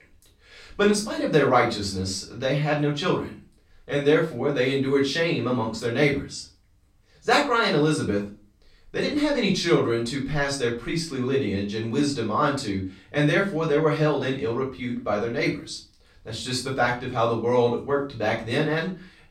But in spite of their righteousness, they had no children, and therefore they endured shame amongst their neighbors. Zachariah and Elizabeth. They didn't have any children to pass their priestly lineage and wisdom on to, and therefore they were held in ill repute by their neighbors. That's just the fact of how the world worked back then, and